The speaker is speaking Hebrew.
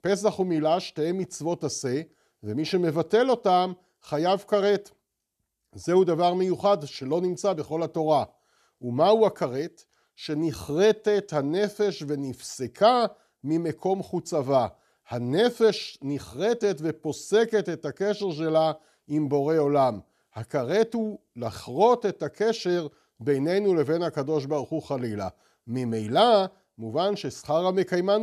פסח ומילה מילה מצוות עשה, ומי שמבטל אותם חייב כרת. זהו דבר מיוחד שלא נמצא בכל התורה. ומהו הכרת? שנכרתת הנפש ונפסקה ממקום חוצבה. הנפש נכרתת ופוסקת את הקשר שלה עם בורא עולם. הכרת הוא לחרוט את הקשר בינינו לבין הקדוש ברוך הוא חלילה. ממילא מובן ששכר